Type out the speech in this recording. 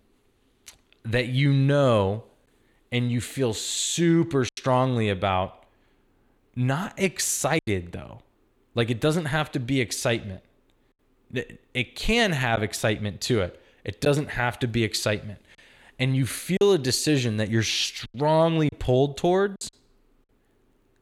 That you know and you feel super strongly about, not excited though. Like it doesn't have to be excitement. It can have excitement to it, it doesn't have to be excitement. And you feel a decision that you're strongly pulled towards,